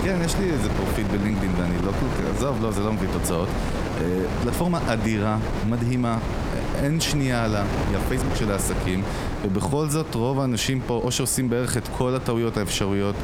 כן, יש לי איזה פרופיל בלינקדין ואני לא כל כך... עזוב, לא, זה לא מביא תוצאות. פלטפורמה אדירה, מדהימה. אין שנייה עלה, היא הפייסבוק של העסקים, ובכל זאת רוב האנשים פה או שעושים בערך את כל הטעויות